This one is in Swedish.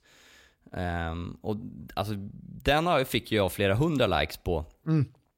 Um, och, alltså, den fick jag flera hundra likes på. Mm.